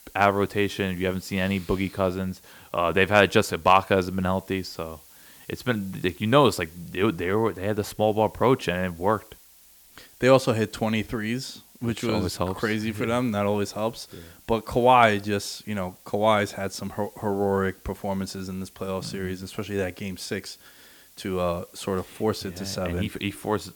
a rotation. You haven't seen any boogie cousins. Uh, they've had adjusted Baca hasn't been healthy. So it's been like you know, it's like they they were they had the small ball approach and it worked. They also hit twenty threes. Which so was crazy yeah. for them. That always helps. Yeah. But Kawhi just, you know, Kawhi's had some her- heroic performances in this playoff mm-hmm. series, especially that game six to uh, sort of force it yeah. to seven. And he, he forced